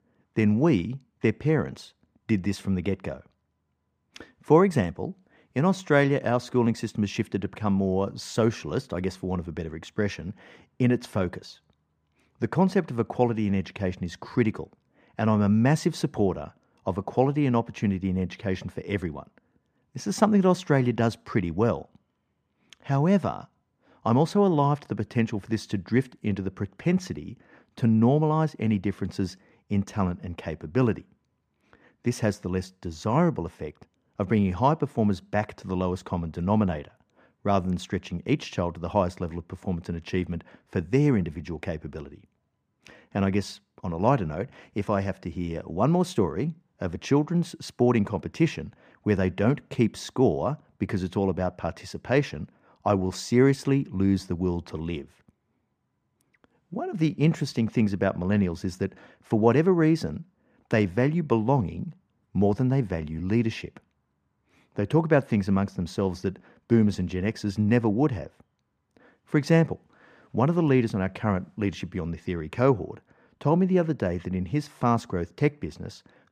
then we their parents did this from the get-go for example in australia our schooling system has shifted to become more socialist i guess for want of a better expression in its focus the concept of equality in education is critical and i'm a massive supporter of equality and opportunity in education for everyone this is something that australia does pretty well however I'm also alive to the potential for this to drift into the propensity to normalise any differences in talent and capability. This has the less desirable effect of bringing high performers back to the lowest common denominator, rather than stretching each child to the highest level of performance and achievement for their individual capability. And I guess on a lighter note, if I have to hear one more story of a children's sporting competition where they don't keep score because it's all about participation, i will seriously lose the will to live one of the interesting things about millennials is that for whatever reason they value belonging more than they value leadership they talk about things amongst themselves that boomers and gen xers never would have for example one of the leaders on our current leadership beyond the theory cohort told me the other day that in his fast growth tech business